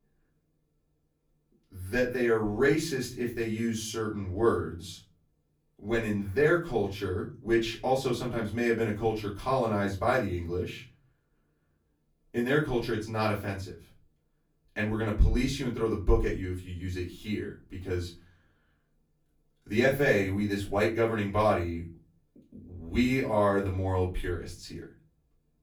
that they are racist if they use certain words, when in their culture, which also sometimes may have been a culture colonized by the English, in their culture, it's not offensive and we're going to police you and throw the book at you if you use it here because the FA we this white governing body we are the moral purists here